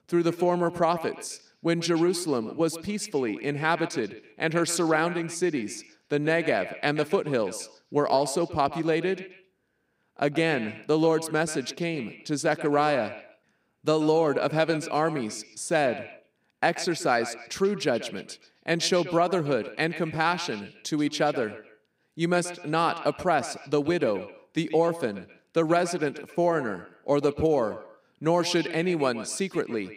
through the former prophets when Jerusalem was peacefully inhabited and her surrounding cities? The Negev and the foothills were also populated? Again, the Lord's message came to Zechariah. The Lord of heaven's armies said, Exercise true judgment and show brotherhood and compassion to each other. You must not oppress the widow, the orphan, the resident foreigner, or the poor, nor should anyone secretly